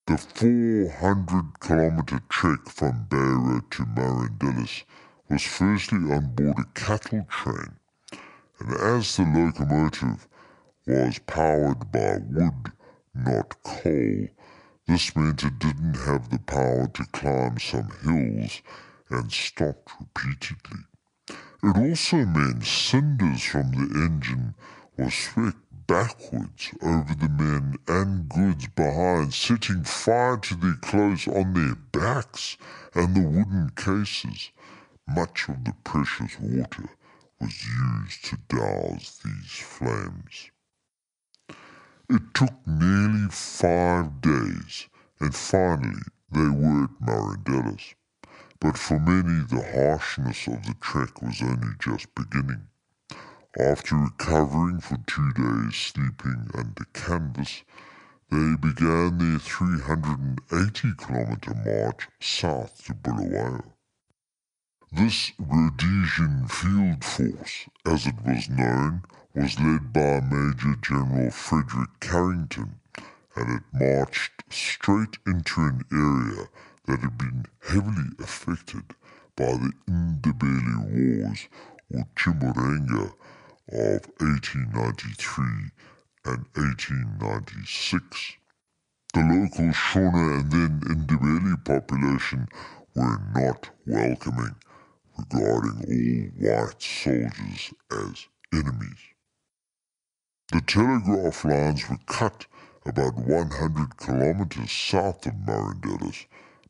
the four hundred kilometre trek from beira to marindelos was firstly on board a cattle train and as the locomotive was powered by wood not coal this meant it didn't have the power to climb some hills and stopped repeatedly. It also meant cinders from the engine were swept backwards over the men and goods behind, setting fire to their clothes on their backs and the wooden cases. Much of the precious water was used to douse these flames. It took nearly five days, and finally they were at Marindellas, but for many the harshness of the trek was only just beginning. After recovering for two days sleeping under canvas, they began their three hundred and eighty kilometer march south to Bulawayo. This Rhodesian field force, as it was known, was led by Major General Frederick Carrington, and it marched straight into an area that had been heavily affected by the Indibeli Wars or Chimurenga of eighteen ninety three and eighteen ninety six. The local Shona and then Indibeli population were not welcoming, regarding all white soldiers as enemies. The telegraph lines were cut about one hundred kilometers south of Marindellas,